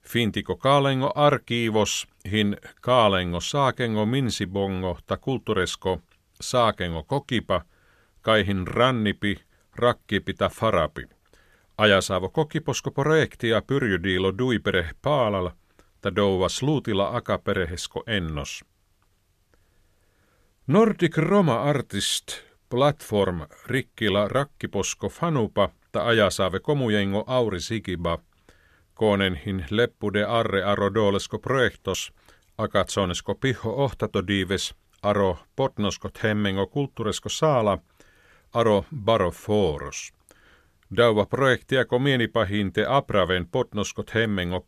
Fintiko kaalengo arkiivos hin kaalengo saakengo minsibongo ta kulturesko saakengo kokipa kaihin rannipi rakkipita farapi. Ajasaavo kokiposko projektia pyrjydiilo duipere paalal, ta douva sluutila akaperehesko ennos. Nordic Roma Artist Platform rikkila rakkiposko fanupa, ta ajasaave komujengo auri sigiba, koonenhin leppude arre aro dolesko projektos, akatsonesko piho ohtato diives, aro potnoskot hemmengo kulturesko saala, aro baro foros. Dauva projektia komienipahinte apraven potnoskot hemmengo